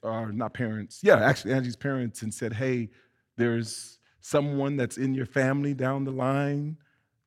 or not parents yeah actually angie's parents and said hey there's someone that's in your family down the line